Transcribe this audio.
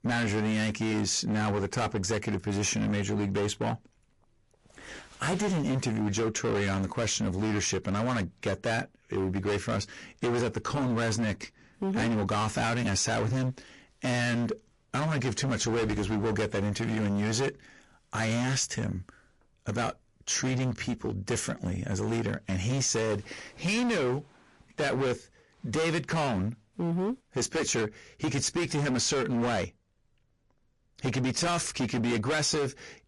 manager of the Yankees, now with a top executive position in Major League Baseball. I did an interview with Joe Torre on the question of leadership, and I want to get that. It would be great for us. It was at the Cone Resnick mm-hmm. annual golf outing. I sat with him. And I don't want to give too much away because we will get that interview and use it. I asked him about treating people differently as a leader. And he said he knew that with David Cohn, mm-hmm. his pitcher, he could speak to him a certain way. He could be tough. He could be aggressive.